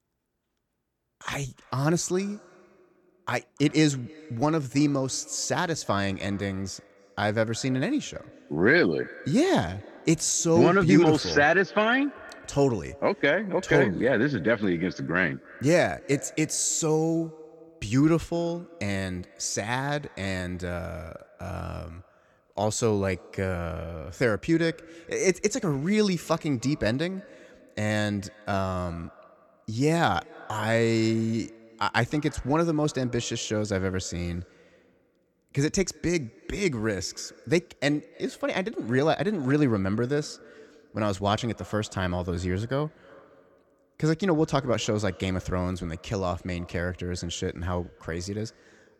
i honestly i it is one of the most satisfying endings i've ever seen in any show really yeah it's so one of beautiful. the most satisfying? Totally. Okay, okay. Totally. Yeah, this is definitely against the grain. Yeah, it's it's so beautiful and sad and uh um also like uh therapeutic. It's it's like a really fucking deep ending and um yeah, I I think it's one of the most ambitious shows I've ever seen. Cuz it takes big big risks. They and it's funny, I didn't realize I didn't really remember this when I was watching it the first time all those years ago. Cuz like, you know, we'll talk about shows like Game of Thrones when they kill off main characters and shit and how crazy it is.